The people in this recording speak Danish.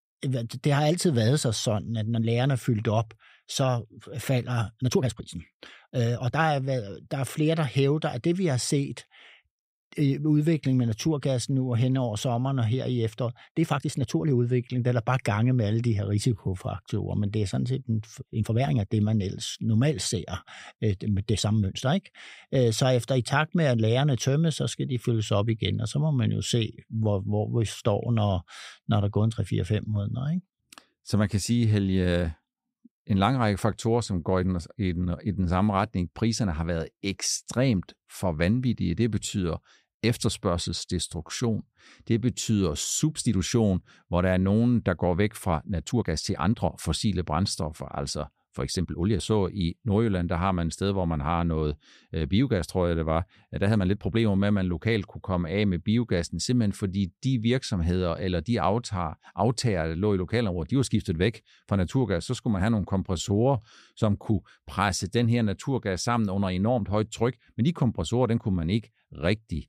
det har altid været så sådan, at når lærerne er fyldt op, så falder naturgasprisen. Og der er, der er flere, der hævder, at det vi har set udvikling med naturgassen nu og hen over sommeren og her i efter, det er faktisk naturlig udvikling, det er der er bare gange med alle de her risikofaktorer, men det er sådan set en forværing af det, man ellers normalt ser med det samme mønster. Ikke? Så efter i takt med, at lærerne tømmer, så skal de fyldes op igen, og så må man jo se, hvor, hvor vi står, når, når der er gået en 3-4-5 måneder. Ikke? Så man kan sige, Helge, en lang række faktorer, som går i den, i, den, i den samme retning. Priserne har været ekstremt for vanvittige. Det betyder efterspørgselsdestruktion, Det betyder substitution, hvor der er nogen, der går væk fra naturgas til andre fossile brændstoffer, altså for eksempel olie, så i Nordjylland, der har man et sted, hvor man har noget biogas, tror jeg det var. Der havde man lidt problemer med, at man lokalt kunne komme af med biogassen simpelthen fordi de virksomheder eller de aftager, aftager der lå i lokalområdet, de var skiftet væk fra naturgas. Så skulle man have nogle kompressorer, som kunne presse den her naturgas sammen under enormt højt tryk, men de kompressorer, den kunne man ikke rigtig